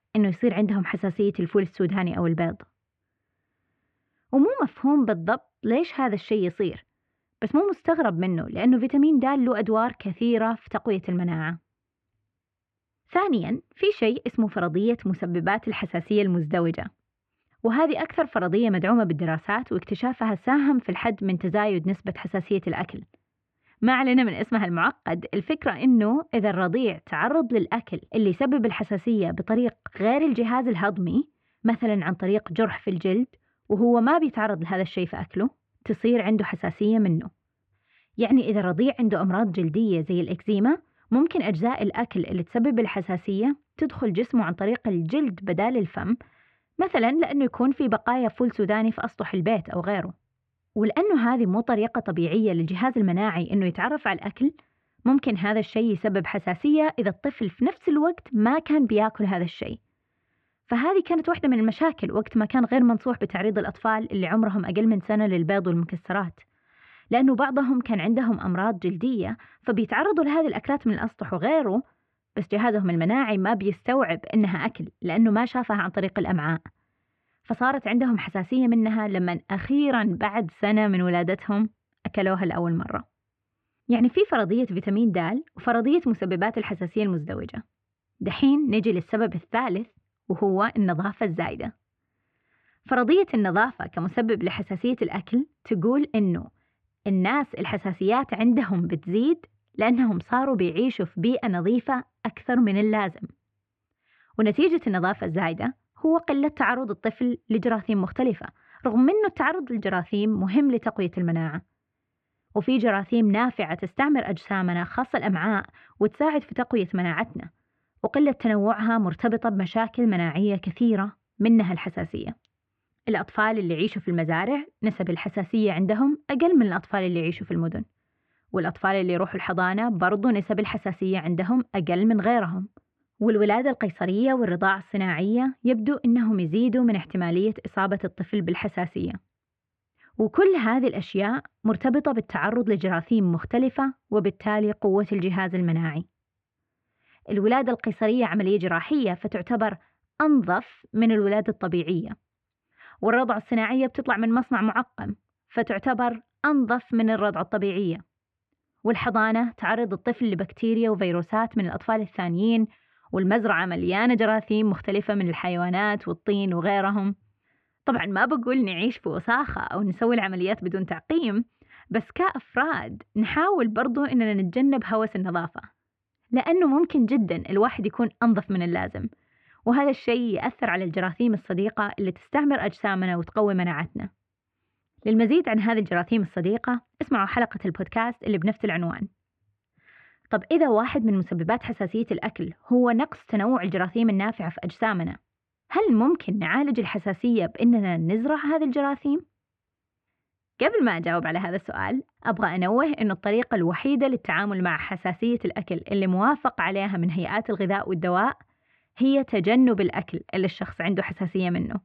إنه يصير عندهم حساسية الفول السوداني أو البيض. ومو مفهوم بالضبط ليش هذا الشيء يصير، بس مو مستغرب منه لأنه فيتامين د له أدوار كثيرة في تقوية المناعة. ثانيًا، في شيء اسمه فرضية مسببات الحساسية المزدوجة، وهذه أكثر فرضية مدعومة بالدراسات واكتشافها ساهم في الحد من تزايد نسبة حساسية الأكل. ما علينا من اسمها المعقد الفكرة إنه إذا الرضيع تعرض للأكل اللي يسبب الحساسية بطريق غير الجهاز الهضمي مثلا عن طريق جرح في الجلد وهو ما بيتعرض لهذا الشيء في أكله تصير عنده حساسية منه يعني إذا الرضيع عنده أمراض جلدية زي الإكزيما ممكن أجزاء الأكل اللي تسبب الحساسية تدخل جسمه عن طريق الجلد بدال الفم مثلاً لأنه يكون في بقايا في فول سوداني في أسطح البيت أو غيره ولانه هذه مو طريقه طبيعيه للجهاز المناعي انه يتعرف على الاكل ممكن هذا الشيء يسبب حساسيه اذا الطفل في نفس الوقت ما كان بياكل هذا الشيء فهذه كانت واحده من المشاكل وقت ما كان غير منصوح بتعريض الاطفال اللي عمرهم اقل من سنه للبيض والمكسرات لانه بعضهم كان عندهم امراض جلديه فبيتعرضوا لهذه الاكلات من الاسطح وغيره بس جهازهم المناعي ما بيستوعب انها اكل لانه ما شافها عن طريق الامعاء فصارت عندهم حساسية منها لما أخيرا بعد سنة من ولادتهم أكلوها لأول مرة يعني في فرضية فيتامين دال وفرضية مسببات الحساسية المزدوجة دحين نجي للسبب الثالث وهو النظافة الزايدة فرضية النظافة كمسبب لحساسية الأكل تقول إنه الناس الحساسيات عندهم بتزيد لأنهم صاروا بيعيشوا في بيئة نظيفة أكثر من اللازم ونتيجة النظافة الزايدة هو قلة تعرض الطفل لجراثيم مختلفة رغم أنه التعرض للجراثيم مهم لتقوية المناعة وفي جراثيم نافعة تستعمر أجسامنا خاصة الأمعاء وتساعد في تقوية مناعتنا وقلة تنوعها مرتبطة بمشاكل مناعية كثيرة منها الحساسية الأطفال اللي يعيشوا في المزارع نسب الحساسية عندهم أقل من الأطفال اللي يعيشوا في المدن والأطفال اللي يروحوا الحضانة برضو نسب الحساسية عندهم أقل من غيرهم والولادة القيصرية والرضاعة الصناعية يبدو إنهم يزيدوا من احتمالية إصابة الطفل بالحساسية. وكل هذه الأشياء مرتبطة بالتعرض لجراثيم مختلفة وبالتالي قوة الجهاز المناعي. الولادة القيصرية عملية جراحية فتعتبر أنظف من الولادة الطبيعية. والرضعة الصناعية بتطلع من مصنع معقم فتعتبر أنظف من الرضعة الطبيعية. والحضانة تعرض الطفل لبكتيريا وفيروسات من الأطفال الثانيين والمزرعة مليانة جراثيم مختلفة من الحيوانات والطين وغيرهم طبعا ما بقول نعيش في وساخة أو نسوي العمليات بدون تعقيم بس كأفراد نحاول برضو إننا نتجنب هوس النظافة لأنه ممكن جدا الواحد يكون أنظف من اللازم وهذا الشيء يأثر على الجراثيم الصديقة اللي تستعمر أجسامنا وتقوي مناعتنا للمزيد عن هذه الجراثيم الصديقة اسمعوا حلقة البودكاست اللي بنفس العنوان طب إذا واحد من مسببات حساسية الأكل هو نقص تنوع الجراثيم النافعة في أجسامنا هل ممكن نعالج الحساسية بإننا نزرع هذه الجراثيم؟ قبل ما أجاوب على هذا السؤال أبغى أنوه أن الطريقة الوحيدة للتعامل مع حساسية الأكل اللي موافق عليها من هيئات الغذاء والدواء هي تجنب الأكل اللي الشخص عنده حساسية منه